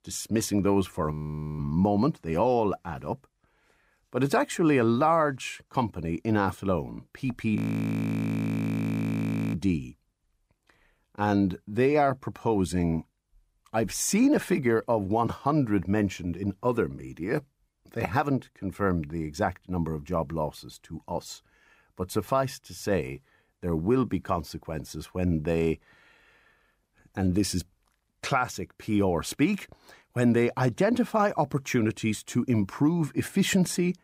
dismissing those for a moment, they all add up. But it's actually a large company in Athlone, PPD. And they are proposing, I've seen a figure of 100 mentioned in other media. They haven't confirmed the exact number of job losses to us. But suffice to say, there will be consequences when they, and this is classic PR speak, when they identify opportunities to improve efficiency